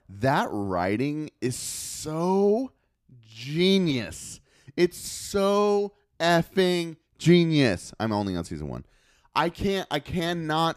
That writing is so genius. It's so effing genius. I'm only on season one. I can I cannot